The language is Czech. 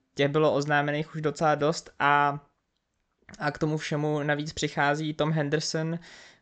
Těch bylo oznámených už docela dost a, a k tomu všemu navíc přichází Tom Henderson,